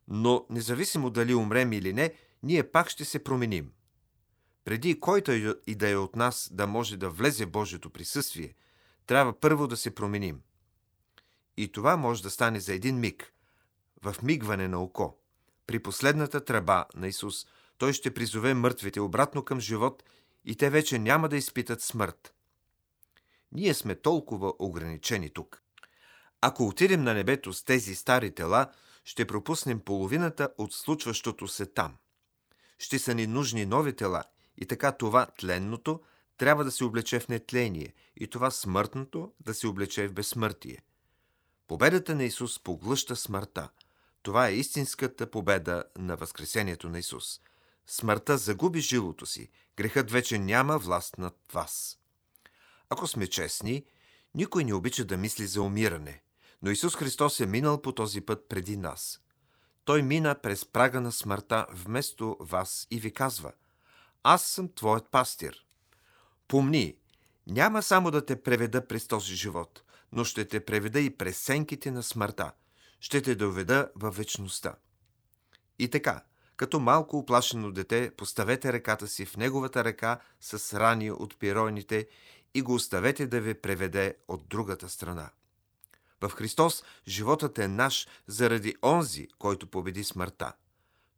Но независимо дали умрем или не, ние пак ще се променим. Преди който и да е от нас да може да влезе в Божието присъствие, трябва първо да се променим. И това може да стане за един миг. В мигване на око. При последната тръба на Исус. Той ще призове мъртвите обратно към живот и те вече няма да изпитат смърт. Ние сме толкова ограничени тук. Ако отидем на небето с тези стари тела, ще пропуснем половината от случващото се там. Ще са ни нужни нови тела и така това тленното трябва да се облече в нетление и това смъртното да се облече в безсмъртие. Победата на Исус поглъща смъртта. Това е истинската победа на Възкресението на Исус. Смъртта загуби жилото си, грехът вече няма власт над вас. Ако сме честни, никой не обича да мисли за умиране, но Исус Христос е минал по този път преди нас. Той мина през прага на смъртта вместо вас и ви казва: Аз съм твоят пастир. Помни, няма само да те преведа през този живот, но ще те преведа и през сенките на смъртта. Ще те доведа във вечността. И така. Като малко оплашено дете, поставете ръката си в неговата ръка с рани от пиройните и го оставете да ви преведе от другата страна. В Христос животът е наш заради онзи, който победи смъртта.